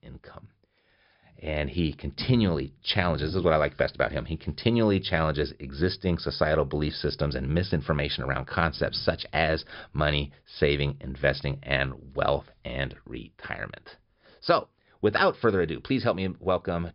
income. And he continually challenges this is what I like best about him. He continually challenges existing societal belief systems and misinformation around concepts such as money, saving, investing, and wealth and retirement. So, without further ado please help me welcome